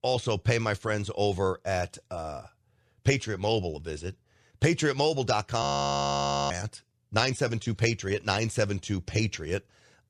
also pay my friends over at uh Patriot Mobile, a visit. PatriotMobile.com grant, 972 Patriot, 972 Patriot.